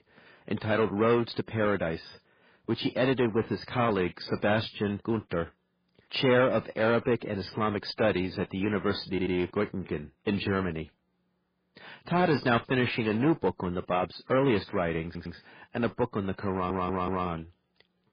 entitled Roads to Paradise, which he edited with his colleague Sebastian Gunter. Chair of Arabic and Islamic Studies at the University of Göttingen in Germany. Todd is now finishing a new book on the Bab's earliest writings and a book on the Quran.